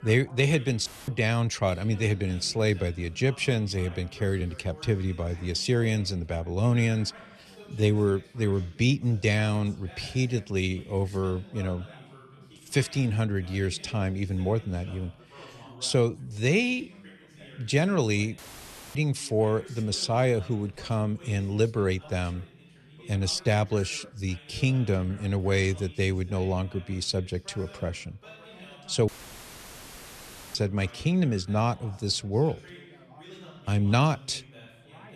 They they had been downtrodden. I mean, they had been enslaved by the Egyptians. They had been carried into captivity by the Assyrians and the Babylonians. They were they were beaten down repeatedly over you know fifteen hundred years time, even more than that, even so they. Generally, waiting for the Messiah who would come and liberate them and establish the kingdom in a way that they would no longer be subject to oppression. So, said, My kingdom is not of this world, I'm not,